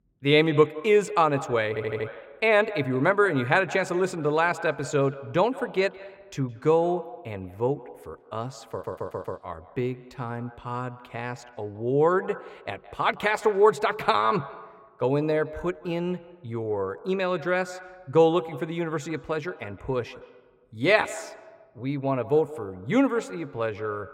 the Amy book is on its way. And if you remember and you had a chance to listen to the last episode, don't forget to go and vote for us for our big time podcast award at podcastawards.com go in there put in your email address go looking for the university of pleasure and push it. yes we want to vote for university of pleasure